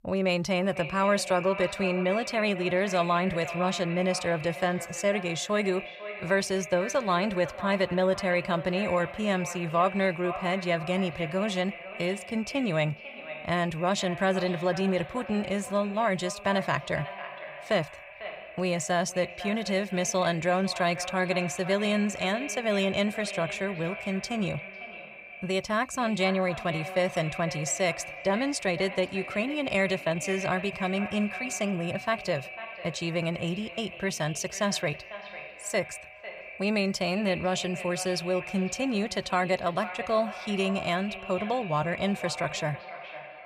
we maintain that the power struggle between military leaders aligned with Russian Minister of Defense Sergei Shoigu versus those aligned with private military company or PMC Wagner Group head Yevgeny Prigozhin is continuing. And Russian President Vladimir Putin is the largest benefactor. Fifth, we assess that punitive missile and drone strikes targeting civilians and civilian infrastructure will continue. The attacks on January 25th and 26th demonstrated that Ukrainian air defenses are becoming increasingly effective, achieving an 88% success rate. Sixth, we maintain that Russian forces will continue to target electrical, heating, and potable water infrastructure.